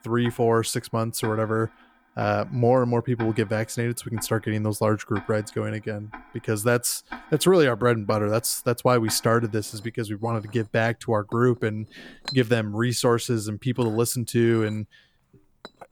three four six months or whatever uh, more and more people will get vaccinated so we can start getting those large group rides going again because that's that's really our bread and butter that's that's why we started this is because we wanted to give back to our group and give them resources and people to listen to and